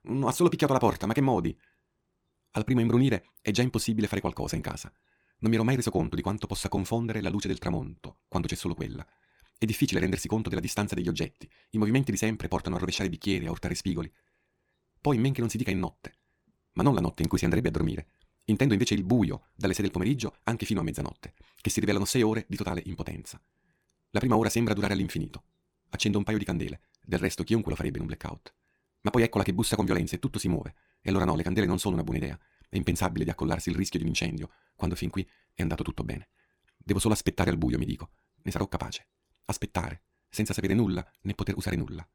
Uno ha solo picchiato la porta, ma che modi. Al primo imbrunire è già impossibile fare qualcosa in casa. Non mi ero mai reso conto di quanto possa confondere la luce del tramonto quando c'è solo quella. È difficile rendersi conto della distanza degli oggetti, i movimenti di sempre portano a rovesciare bicchieri, a urtare spigoli. Poi men che non si dica in notte, ma non la notte in cui si andrebbe a dormire, intendo invece il buio dalle sede del pomeriggio anche fino a mezzanotte, che si rivelano sei ore di totale impotenza. La prima ora sembra durare all'infinito. Accendo un paio di candele del resto chiunque lo farebbe in un blackout ma poi eccola che bussa con violenza e tutto si muove e allora no le candele non sono una buona idea è impensabile di accollarsi il rischio di un incendio quando fin qui è andato tutto bene devo solo aspettare al buio mi dico ne sarò capace aspettare senza sapere nulla né poter usare nulla